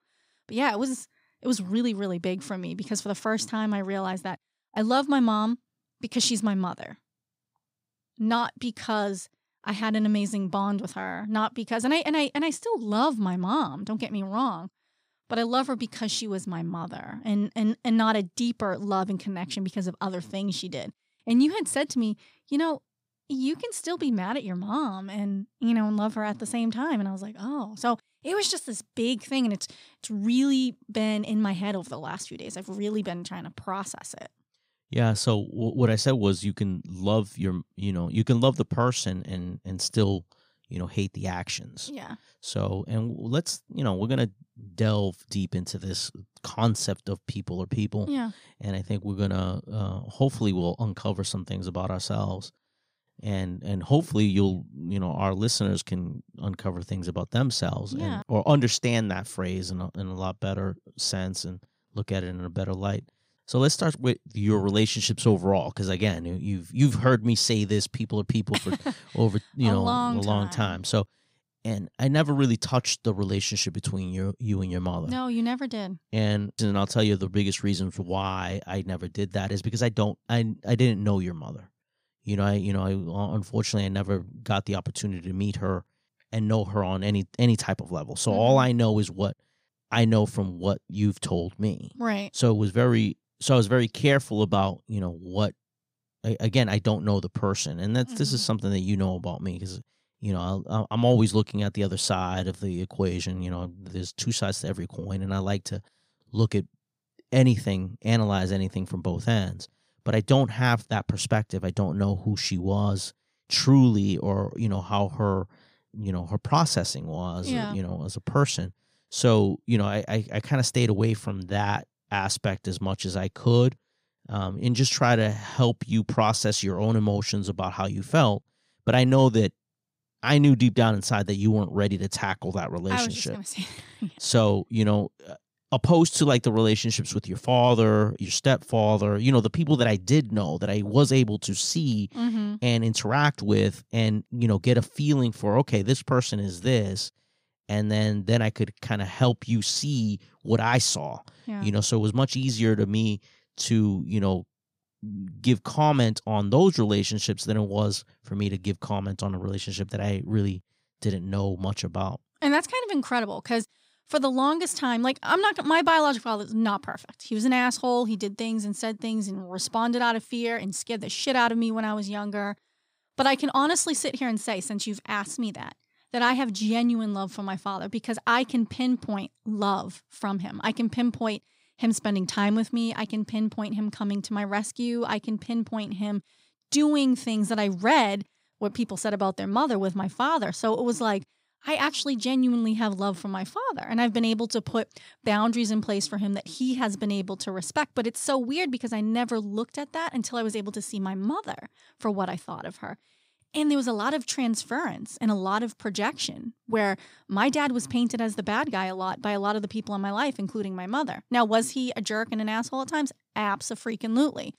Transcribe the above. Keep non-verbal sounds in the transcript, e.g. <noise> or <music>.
but yeah it was it was really really big for me because for the first time i realized that i love my mom because she's my mother not because i had an amazing bond with her not because and i and i and i still love my mom don't get me wrong but i love her because she was my mother and and and not a deeper love and connection because of other things she did and you had said to me you know you can still be mad at your mom and you know and love her at the same time and i was like oh so it was just this big thing and it's it's really been in my head over the last few days i've really been trying to process it yeah, so w- what I said was you can love your, you know, you can love the person and and still, you know, hate the actions. Yeah. So, and let's, you know, we're going to delve deep into this concept of people or people. Yeah. And I think we're going to uh, hopefully we'll uncover some things about ourselves and and hopefully you'll, you know, our listeners can uncover things about themselves yeah. and or understand that phrase in a, in a lot better sense and look at it in a better light. So let's start with your relationships overall cuz again you you've heard me say this people are people for over you <laughs> a know long a long time. time. So and I never really touched the relationship between you you and your mother. No, you never did. And, and I'll tell you the biggest reason for why I never did that is because I don't I I didn't know your mother. You know I you know I unfortunately I never got the opportunity to meet her and know her on any any type of level. So mm-hmm. all I know is what I know from what you've told me. Right. So it was very So I was very careful about you know what. Again, I don't know the person, and that's Mm. this is something that you know about me because you know I'm always looking at the other side of the equation. You know, there's two sides to every coin, and I like to look at anything, analyze anything from both ends. But I don't have that perspective. I don't know who she was truly, or you know how her, you know her processing was, you know as a person. So you know, I I kind of stayed away from that. Aspect as much as I could, um, and just try to help you process your own emotions about how you felt. But I know that I knew deep down inside that you weren't ready to tackle that relationship. Say, yeah. So, you know, opposed to like the relationships with your father, your stepfather, you know, the people that I did know that I was able to see mm-hmm. and interact with and, you know, get a feeling for, okay, this person is this and then then i could kind of help you see what i saw yeah. you know so it was much easier to me to you know give comment on those relationships than it was for me to give comment on a relationship that i really didn't know much about and that's kind of incredible because for the longest time like i'm not my biological father is not perfect he was an asshole he did things and said things and responded out of fear and scared the shit out of me when i was younger but i can honestly sit here and say since you've asked me that that I have genuine love for my father because I can pinpoint love from him. I can pinpoint him spending time with me. I can pinpoint him coming to my rescue. I can pinpoint him doing things that I read, what people said about their mother with my father. So it was like, I actually genuinely have love for my father. And I've been able to put boundaries in place for him that he has been able to respect. But it's so weird because I never looked at that until I was able to see my mother for what I thought of her. And there was a lot of transference and a lot of projection where my dad was painted as the bad guy a lot by a lot of the people in my life, including my mother. Now, was he a jerk and an asshole at times? Absolutely, freaking lootly.